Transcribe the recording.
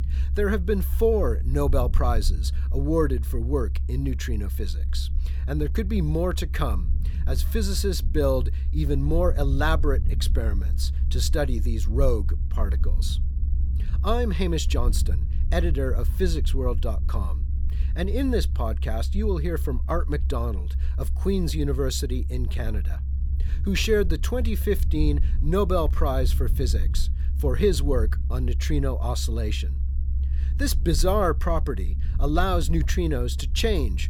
There have been four Nobel Prizes awarded for work in neutrino physics, and there could be more to come as physicists build even more elaborate experiments to study these rogue particles. I'm Hamish Johnston, editor of PhysicsWorld.com, and in this podcast, you will hear from Art MacDonald of Queen's University in Canada, who shared the 2015 Nobel Prize for Physics for his work on neutrino oscillation this bizarre property allows neutrinos to change